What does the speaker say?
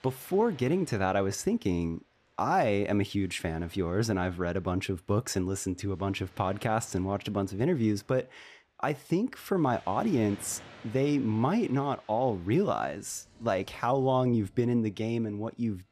before getting to that i was thinking i am a huge fan of yours and i've read a bunch of books and listened to a bunch of podcasts and watched a bunch of interviews but i think for my audience they might not all realize like how long you've been in the game and what you've